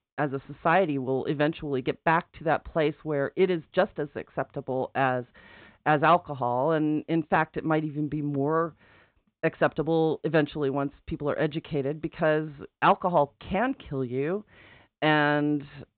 as a society will eventually get back to that place where it is just as acceptable as as alcohol and in fact it might even be more Acceptable eventually once people are educated because alcohol can kill you and